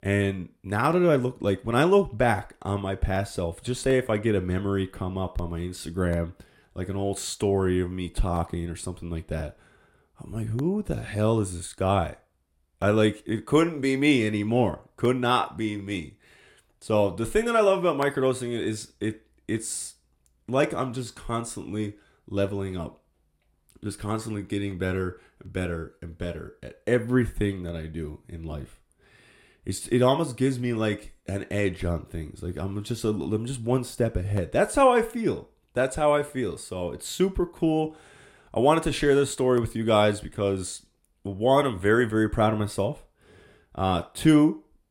and now that I look like when I look back on my past self, just say if I get a memory come up on my Instagram, like an old story of me talking or something like that, I'm like, who the hell is this guy? I like it couldn't be me anymore. Could not be me. So the thing that I love about microdosing is it it's like I'm just constantly leveling up. Just constantly getting better and better and better at everything that I do in life. It almost gives me like an edge on things. Like I'm just a, I'm just one step ahead. That's how I feel. That's how I feel. So it's super cool. I wanted to share this story with you guys because one, I'm very, very proud of myself. Uh, two,